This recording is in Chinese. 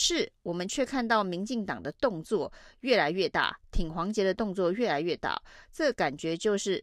是我们却看到民进党的动作越来越大，挺黄杰的动作越来越大，这感觉就是